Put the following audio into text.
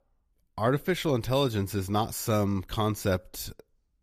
artificial intelligence is not some concept